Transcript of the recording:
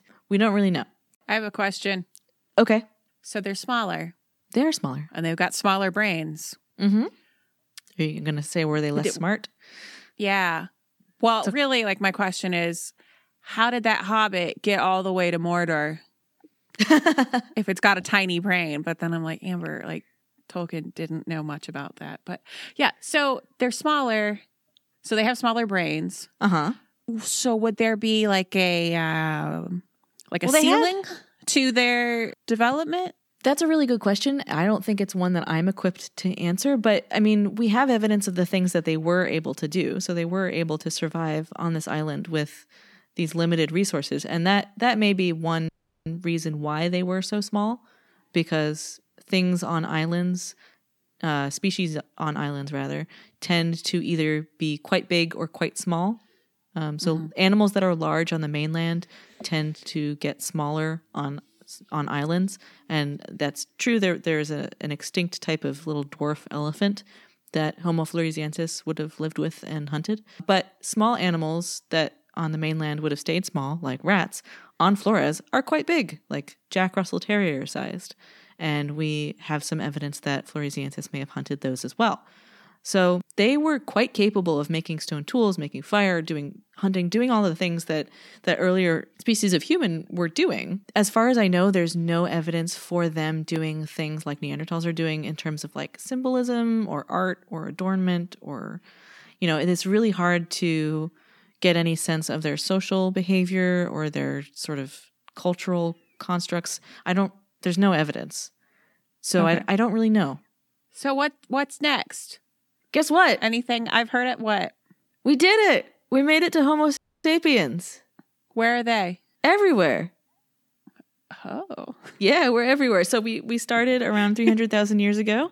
We don't really know. I have a question. Okay. So they're smaller. They are smaller. And they've got smaller brains. Mm-hmm. Are you gonna say were they less did smart? W- yeah. Well, so- really, like my question is, how did that hobbit get all the way to Mordor? if it's got a tiny brain. But then I'm like, Amber, like Tolkien didn't know much about that. But yeah, so they're smaller. So they have smaller brains. Uh-huh. So would there be like a um, like a well, ceiling have- to their development? That's a really good question. I don't think it's one that I'm equipped to answer, but I mean, we have evidence of the things that they were able to do. So they were able to survive on this island with these limited resources, and that that may be one reason why they were so small because things on islands uh species on islands rather Tend to either be quite big or quite small. Um, so, mm-hmm. animals that are large on the mainland tend to get smaller on on islands, and that's true. There, there is an extinct type of little dwarf elephant that Homo floresiensis would have lived with and hunted. But small animals that on the mainland would have stayed small, like rats, on Flores are quite big, like Jack Russell Terrier sized, and we have some evidence that floresiensis may have hunted those as well. So they were quite capable of making stone tools, making fire, doing hunting, doing all the things that, that earlier species of human were doing. As far as I know, there's no evidence for them doing things like Neanderthals are doing in terms of like symbolism or art or adornment or, you know, it's really hard to get any sense of their social behavior or their sort of cultural constructs. I don't, there's no evidence. So okay. I, I don't really know. So what, what's next? guess what anything i've heard it what we did it we made it to homo sapiens where are they everywhere oh yeah we're everywhere so we, we started around 300000 years ago